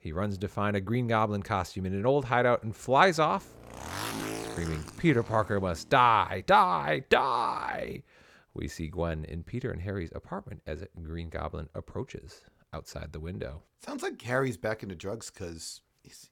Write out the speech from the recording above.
He runs to find a green goblin costume in an old hideout and flies off, screaming, Peter Parker must die, die, die! we see gwen in peter and harry's apartment as a green goblin approaches outside the window sounds like harry's back into drugs because